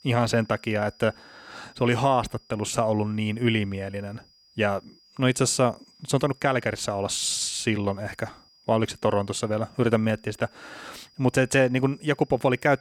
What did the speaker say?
ihan sen takia, että se oli haastattelussa ollut niin ylimielinen. Ja, no itse asiassa se on tullut kälkärissä olla silloin ehkä. Vai oliko se Toron tuossa vielä? Yritän miettiä sitä. Mutta se, se,